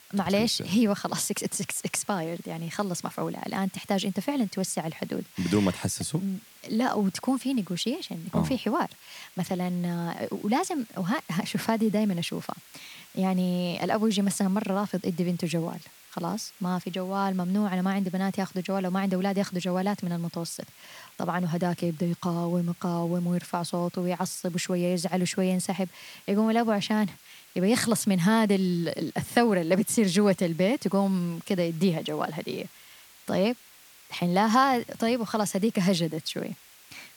معلش ايوه خلاص يعني خلص مفعولها، الان تحتاج انت فعلا توسع الحدود بدون ما تحسسه؟ لا وتكون في نيغوشيشن، يكون في حوار مثلا ولازم شوف هذه دائما اشوفها يعني الأبو يجي مثلا مره رافض يدي بنته جوال خلاص ما في جوال ممنوع انا ما عندي بنات ياخذوا جوال وما عندي اولاد ياخذوا جوالات من المتوسط طبعا وهداك يبدا يقاوم يقاوم ويرفع صوته ويعصب وشويه يزعل وشويه ينسحب يقوم الابو عشان يبي يخلص من هذا الثوره اللي بتصير جوة البيت يقوم كذا يديها جوال هديه طيب الحين لا طيب وخلاص هديك هجدت شوي